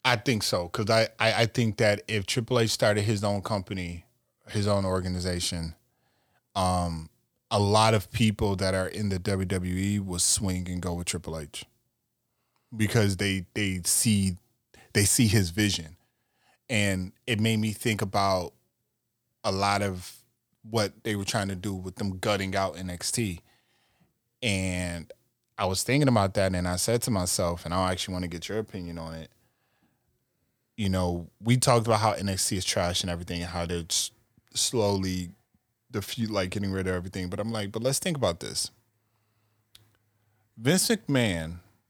I think so. Cause I, I I think that if Triple H started his own company, his own organization, um. A lot of people that are in the WWE will swing and go with Triple H, because they they see they see his vision, and it made me think about a lot of what they were trying to do with them gutting out NXT, and I was thinking about that, and I said to myself, and I actually want to get your opinion on it. You know, we talked about how NXT is trash and everything, and how they're slowly. The few like getting rid of everything, but I'm like, but let's think about this. Vince McMahon